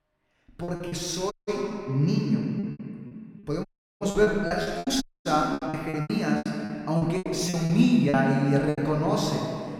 porque soy niño. Podemos ver la excusa de Jeremías, aunque se humilla y reconoce,